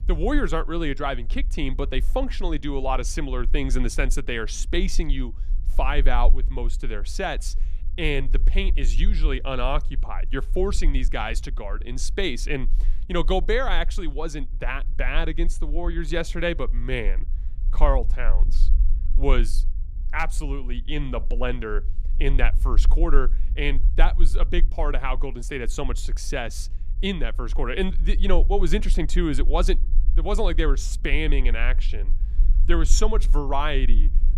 the Warriors aren't really a driving kick team, but they functionally do a lot of similar things in the sense that they are spacing you five out with most of their sets. And the paint is usually unoccupied. You're forcing these guys to guard in space. And, you know, Gobert actually wasn't that bad against the Warriors yesterday, but man, Carl Towns was absolutely in the blender. In that first quarter, and that was a big part of how Golden State had so much success in that first quarter. And th- you know what was interesting too is it wasn't it wasn't like they were spamming an action. There was so much variety